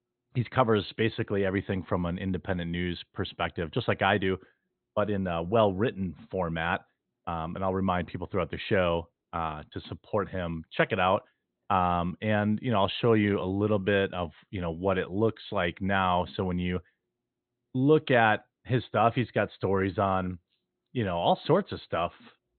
he covers basically everything from an independent news perspective, just like I do, but in a well-written format. Um, and I'll remind people throughout the show uh, to support him. Check it out, Um, and you know, I'll show you a little bit of you know what it looks like now. So when you look at his stuff, he's got stories on you know all sorts of stuff